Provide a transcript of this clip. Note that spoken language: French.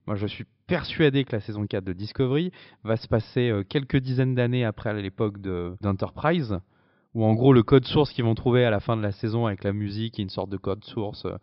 Moi, je suis persuadé que la saison 4 de Discovery va se passer quelques dizaines d'années après l'époque de, d'Enterprise, où en gros, le code source qu'ils vont trouver à la fin de la saison avec la musique et une sorte de code source